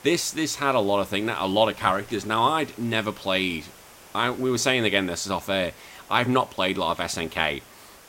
this this had a lot of things, a lot of characters. Now I'd never played I, we were saying again this is off air. I've not played a lot of SNK.